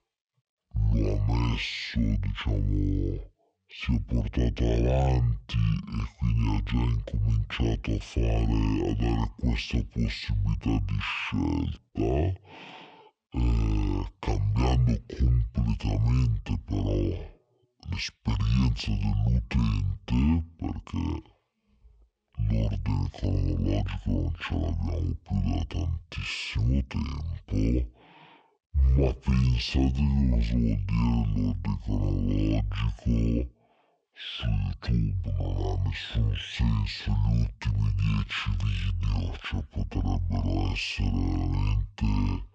lo ha messo, diciamo, si è portato avanti e quindi ha già incominciato a, fare, a dare questa possibilità di scelta, eh, cambiando completamente però l'esperienza dell'utente, perché l'ordine cronologico non ce l'abbiamo più da tantissimo tempo. Ma pensate che cosa vuol dire l'ordine cronologico su YouTube? Non ha nessun senso gli ultimi dieci video, cioè potrebbero essere veramente